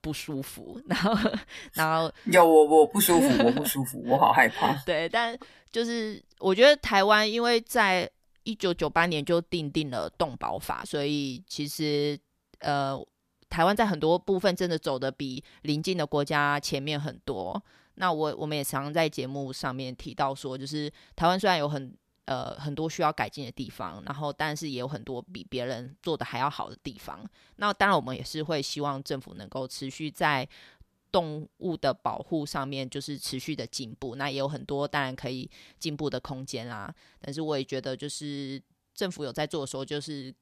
不舒服。然后，然后要我我不舒服，我不舒服，我好害怕。对，但就是我觉得台湾因为在一九九八年就定定了动保法，所以其实呃。台湾在很多部分真的走的比邻近的国家前面很多。那我我们也常常在节目上面提到说，就是台湾虽然有很呃很多需要改进的地方，然后但是也有很多比别人做的还要好的地方。那当然我们也是会希望政府能够持续在动物的保护上面就是持续的进步。那也有很多当然可以进步的空间啊，但是我也觉得就是。政府有在做的时候，就是